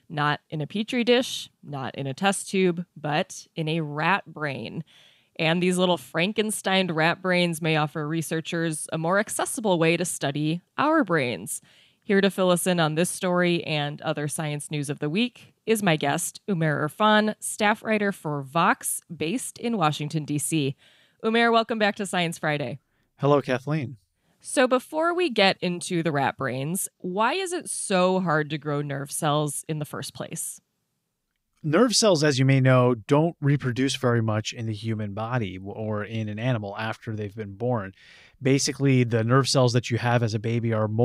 not in a petri dish, not in a test tube, but in a rat brain. And these little Frankenstein rat brains may offer researchers a more accessible way to study our brains. Here to fill us in on this story and other science news of the week is my guest, Umair Irfan, staff writer for Vox, based in Washington, D.C. Umair, welcome back to Science Friday. Hello, Kathleen. So before we get into the rat brains, why is it so hard to grow nerve cells in the first place? Nerve cells, as you may know, don't reproduce very much in the human body or in an animal after they've been born. Basically, the nerve cells that you have as a baby are